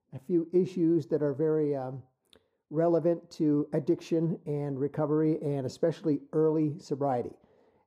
a few issues that are very um, relevant to addiction and recovery and especially early sobriety